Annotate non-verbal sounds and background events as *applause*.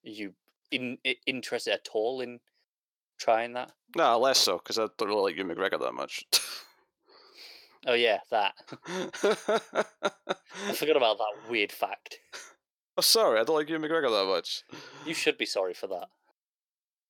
Are You in, in, interested at all in trying that? No, less so because I don't really like you, McGregor that much. *laughs* oh yeah, that. *laughs* I forgot about that weird fact. Oh, sorry. I don't like you McGregor that much. You should be sorry for that.